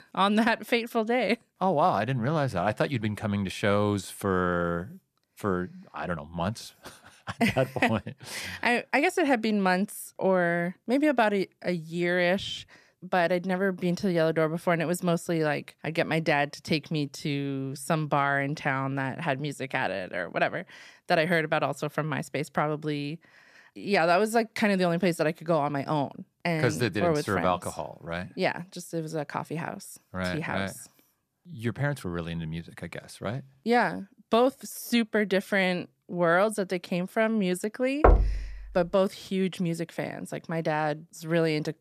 on that fateful day oh wow i didn't realize that i thought you'd been coming to shows for for i don't know months At that point, I, I guess it had been months or maybe about a, a year ish, but I'd never been to the Yellow Door before. And it was mostly like I'd get my dad to take me to some bar in town that had music at it or whatever that I heard about also from MySpace. Probably, yeah, that was like kind of the only place that I could go on my own. And because they didn't serve friends. alcohol, right? Yeah, just it was a coffee house right, tea house, right? Your parents were really into music, I guess, right? Yeah, both super different worlds that they came from musically but both huge music fans like my dad's really into